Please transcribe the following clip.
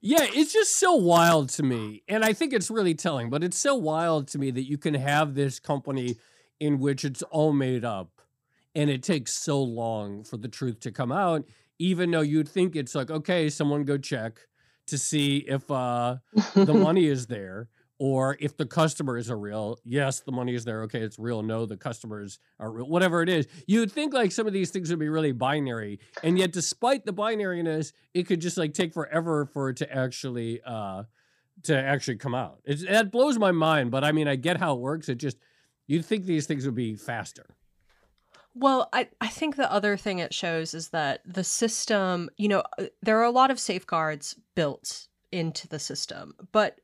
Yeah, it's just so wild to me and I think it's really telling, but it's so wild to me that you can have this company in which it's all made up and it takes so long for the truth to come out. Even though you'd think it's like, okay, someone go check to see if uh, the money is there or if the customer is a real, yes, the money is there. okay, it's real no, the customers are real whatever it is. you'd think like some of these things would be really binary. and yet despite the binariness, it could just like take forever for it to actually uh, to actually come out. It's, that blows my mind, but I mean I get how it works. It just you'd think these things would be faster well I, I think the other thing it shows is that the system you know there are a lot of safeguards built into the system but